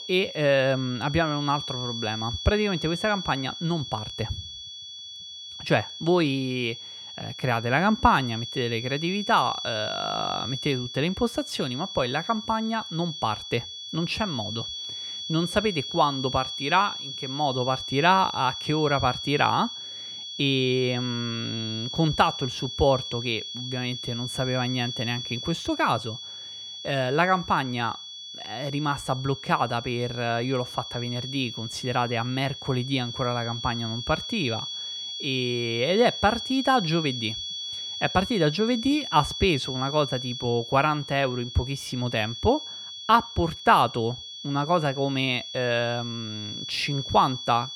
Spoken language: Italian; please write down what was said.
ehm, abbiamo un altro problema: praticamente questa campagna non parte. Cioè, voi eh, create la campagna, mettete le creatività, eh, mettete tutte le impostazioni, ma poi la campagna non parte: non c'è modo, non sapete quando partirà, in che modo partirà, a che ora partirà. E mh, contatto il supporto che ovviamente non sapeva niente neanche in questo caso. Eh, la campagna è rimasta bloccata per. Io l'ho fatta venerdì, considerate a mercoledì ancora la campagna non partiva. E, ed è partita giovedì. È partita giovedì. Ha speso una cosa tipo 40 euro in pochissimo tempo. Ha portato una cosa come ehm, 50